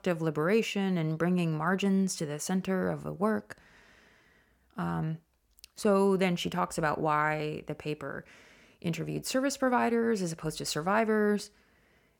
liberation and bringing margins to the center of the work. Um, so then she talks about why the paper interviewed service providers as opposed to survivors